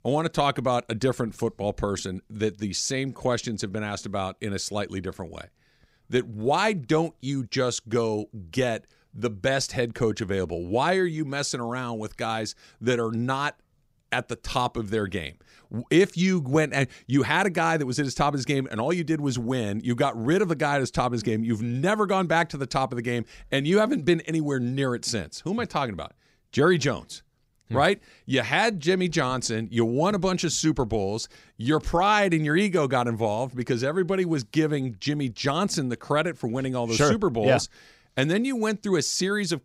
I want to talk about a different football person that the same questions have been asked about in a slightly different way. That why don't you just go get the best head coach available? Why are you messing around with guys that are not at the top of their game? If you went and you had a guy that was at his top of his game and all you did was win, you got rid of a guy at his top of his game, you've never gone back to the top of the game and you haven't been anywhere near it since. Who am I talking about? Jerry Jones. Right? You had Jimmy Johnson. You won a bunch of Super Bowls. Your pride and your ego got involved because everybody was giving Jimmy Johnson the credit for winning all those sure. Super Bowls. Yeah. And then you went through a series of